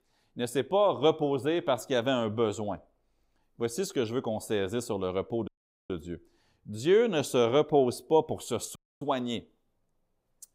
Il ne s'est pas reposé parce qu'il avait un besoin. Voici ce que je veux qu'on saisisse sur le repos de Dieu. Dieu ne se repose pas pour se soigner.